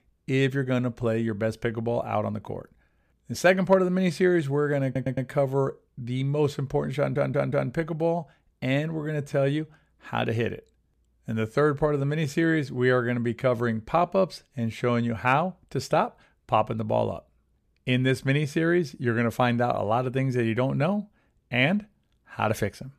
if you're going to play your best pickleball out on the court. In the second part of the mini series, we're going to cover the most important shot in pickleball and we're going to tell you how to hit it. In the third part of the mini series, we are going to be covering pop ups and showing you how to stop popping the ball up. In this mini series, you're going to find out a lot of things that you don't know and how to fix them.